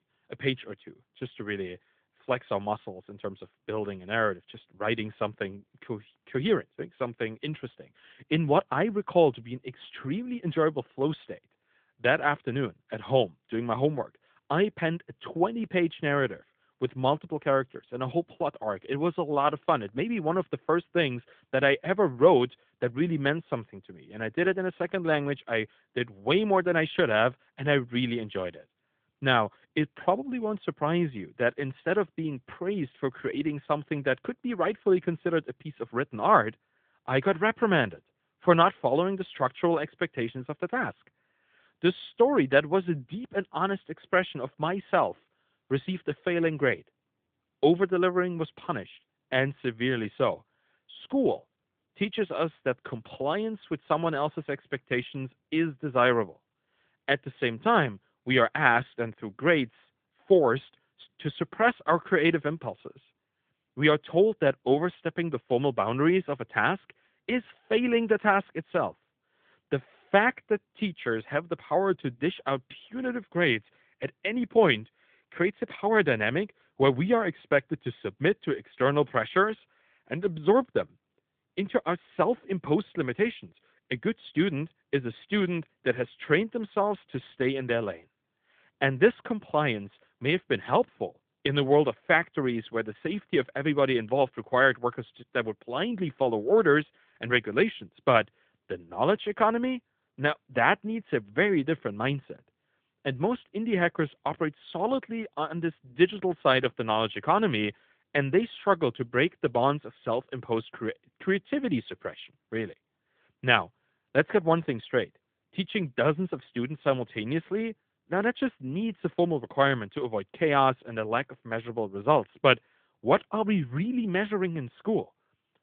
a page or two, just to really flex our muscles in terms of building a narrative just writing something co- coherent doing something interesting in what i recall to be an extremely enjoyable flow state that afternoon at home doing my homework i penned a 20-page narrative with multiple characters and a whole plot arc it was a lot of fun it may be one of the first things that i ever wrote that really meant something to me and i did it in a second language i did way more than i should have and i really enjoyed it now, it probably won’t surprise you that instead of being praised for creating something that could be rightfully considered a piece of written art, I got reprimanded for not following the structural expectations of the task. The story that was a deep and honest expression of myself received a failing grade. Overdelivering was punished, and severely so. School teaches us that compliance with someone else's expectations is desirable. At the same time, we are asked and through grades forced to suppress our creative impulses. We are told that overstepping the formal boundaries of a task is failing the task itself. The fact that teachers have the power to dish out punitive grades at any point creates a power dynamic where we are expected to submit to external pressures and absorb them into our self imposed limitations. A good student is a student that has trained themselves to stay in their lane. And this compliance may have been helpful in the world of factories where the safety of everybody involved required workers that would blindly follow orders and regulations. But the knowledge economy? Now, that needs a very different mindset. And most indie hackers operate solidly on this digital side of the knowledge economy, and they struggle to break the bonds of self imposed creativity suppression, really. Now, let's get one thing straight teaching dozens of students simultaneously. Now, that just needs a formal requirement to avoid chaos and a lack of measurable results. But what are we really measuring in school?